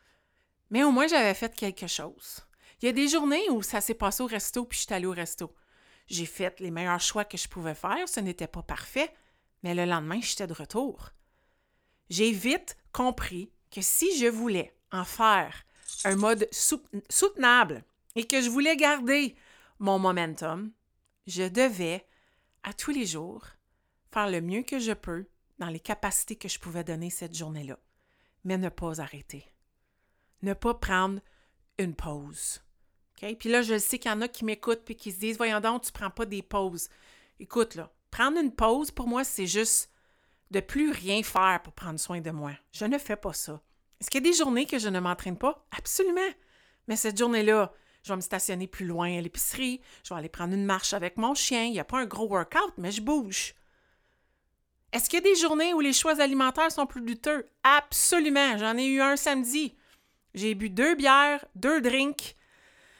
mais au moins j'avais fait quelque chose. Il y a des journées où ça s'est passé au resto, puis je suis allée au resto. J'ai fait les meilleurs choix que je pouvais faire. Ce n'était pas parfait, mais le lendemain, j'étais de retour. J'ai vite compris que si je voulais, en faire un mode sou- soutenable et que je voulais garder mon momentum, je devais, à tous les jours, faire le mieux que je peux dans les capacités que je pouvais donner cette journée-là. Mais ne pas arrêter. Ne pas prendre une pause. Okay? Puis là, je sais qu'il y en a qui m'écoutent et qui se disent Voyons donc, tu ne prends pas des pauses. Écoute, là, prendre une pause, pour moi, c'est juste de ne plus rien faire pour prendre soin de moi. Je ne fais pas ça. Est-ce qu'il y a des journées que je ne m'entraîne pas? Absolument. Mais cette journée-là, je vais me stationner plus loin à l'épicerie. Je vais aller prendre une marche avec mon chien. Il n'y a pas un gros workout, mais je bouge. Est-ce qu'il y a des journées où les choix alimentaires sont plus douteux? Absolument. J'en ai eu un samedi. J'ai bu deux bières, deux drinks,